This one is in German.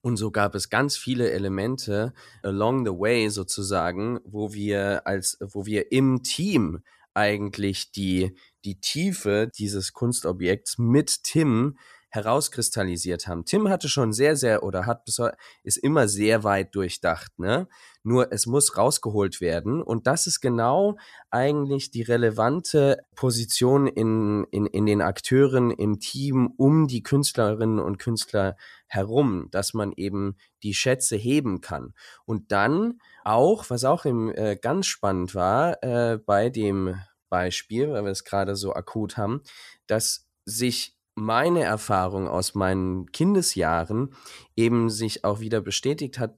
Und so gab es ganz viele Elemente along the way sozusagen, wo wir als, wo wir im Team eigentlich die die Tiefe dieses Kunstobjekts mit Tim Herauskristallisiert haben. Tim hatte schon sehr, sehr oder hat ist immer sehr weit durchdacht, ne? nur es muss rausgeholt werden. Und das ist genau eigentlich die relevante Position in, in, in den Akteuren, im Team um die Künstlerinnen und Künstler herum, dass man eben die Schätze heben kann. Und dann auch, was auch im ganz spannend war äh, bei dem Beispiel, weil wir es gerade so akut haben, dass sich meine Erfahrung aus meinen Kindesjahren eben sich auch wieder bestätigt hat